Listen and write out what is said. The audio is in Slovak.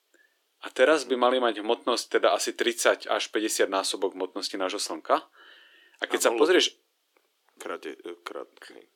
a teraz mm -hmm. by mali mať hmotnosť teda asi 30 až 50 násobok hmotnosti nášho slnka. A keď a sa pozrieš... Kratie, kratie.